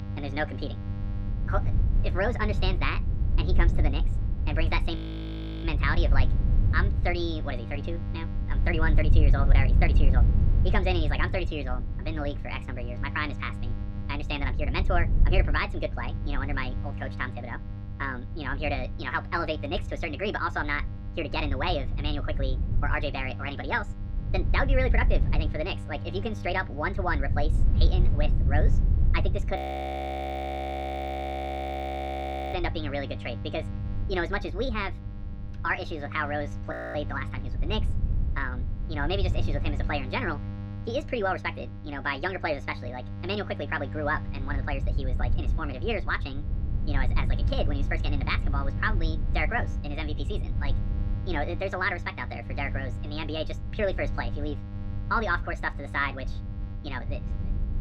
and there's no competing. If Rose understands that and he comes to the Knicks and brings that same mentality of like, I'm 30, what is he, 32 now? I'm 31, 32 years old, whatever. He's 32 years old. He comes in and he's like, I'm 32 years old. I've been in the league for X number of years. My prime is past me. I understand that I'm here to mentor. I'm here to provide some good play, you know, under my old coach, Tom Thibodeau. Um, you know, I'm here to, you know, help elevate the Knicks to a certain degree, but also I'm not. Here to get in the way of Emmanuel quickly or RJ Barrett or anybody else, then that would be really productive, I think, for the Knicks. Like, if you can straight up one to one replace Peyton with Rose, I think this could end up being a really good trade because, you know, as much as we have our issues with how Rose played the last time he was with the Knicks, um, you know, maybe just issues with him as a player in general, he is pretty well respected, you know, by younger players, especially like. Emmanuel quickly probably grew up. And one of the players that he was like in his formative years watching, you know, as, as like a kid, when he was first getting into basketball was probably Derek Rose in his MVP season. Like, you know, th- there's a lot of respect out there for Derek Rose in the NBA, just purely for his play. If you leave all the off court stuff to the side, which, you know, th-